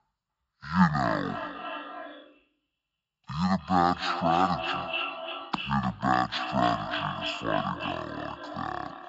you know, he had a bad strategy. He had a bad strategy to fight a guy like that.